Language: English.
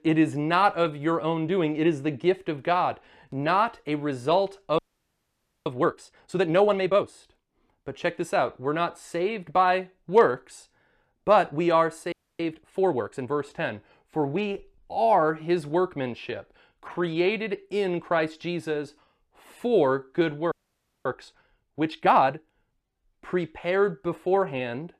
it is not of your own doing. It is the gift of God, not a result of works, so that no one may boast. But check this out we're not saved by works, but we are saved for works. In verse 10, for we are his workmanship, created in Christ Jesus for good works, which God prepared beforehand